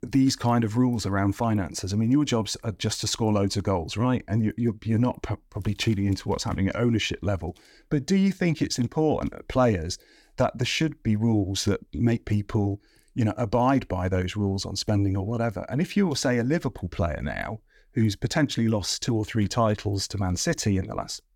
these kind of rules around finances i mean your jobs are just to score loads of goals right and you you're not probably cheating into what's happening at ownership level but do you think it's important players that there should be rules that make people you know abide by those rules on spending or whatever and if you were say a liverpool player now who's potentially lost two or three titles to man city in the last